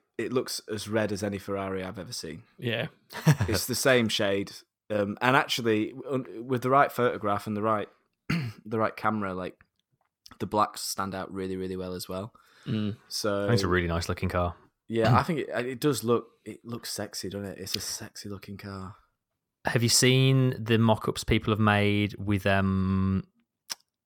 It looks as red as any Ferrari I've ever seen yeah it's the same shade um, and actually with the right photograph and the right the right camera like the blacks stand out really really well as well mm. so I think it's a really nice looking car yeah I think it, it does look it looks sexy doesn't it it's a sexy looking car have you seen the mock-ups people have made with them um,